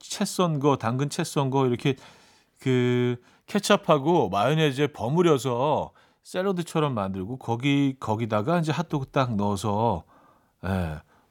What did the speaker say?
채썬 거, 당근 채썬 거 이렇게 그 케첩하고 마요네즈에 버무려서 샐러드처럼 만들고 거기 거기다가 이제 핫도그 딱 넣어서 네,